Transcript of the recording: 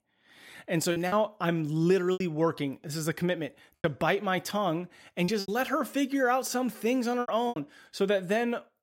And so now I'm literally working. This is a commitment to bite my tongue and just let her figure out some things on her own, so that then